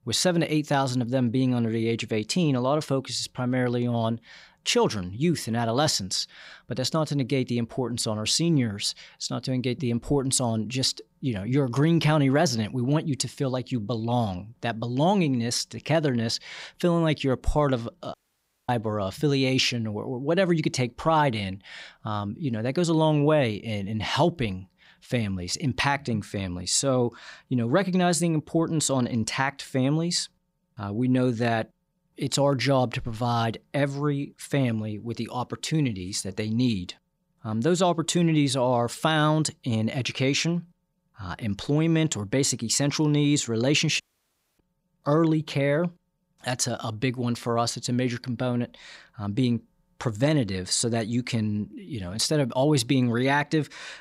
with seven to eight thousand of them being under the age of 18. A lot of focus is primarily on. Children, youth, and adolescents. But that's not to negate the importance on our seniors. It's not to negate the importance on just, you know, you're a Green County resident. We want you to feel like you belong. That belongingness, togetherness, feeling like you're a part of a, tribe or a affiliation or, or whatever you could take pride in, um, you know, that goes a long way in, in helping families, impacting families. So, you know, recognizing the importance on intact families, uh, we know that it's our job to provide every family with the opportunities that they need um, those opportunities are found in education uh, employment or basic essential needs relationship early care that's a, a big one for us it's a major component um, being preventative so that you can you know instead of always being reactive